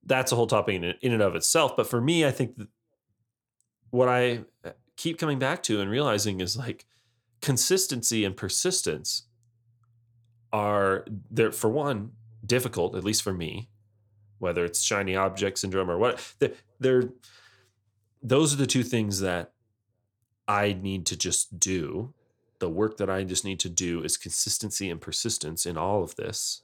that's a whole topic in, in and of itself but for me i think that what i keep coming back to and realizing is like consistency and persistence are they're for one difficult at least for me whether it's shiny object syndrome or what they those are the two things that I need to just do. The work that I just need to do is consistency and persistence in all of this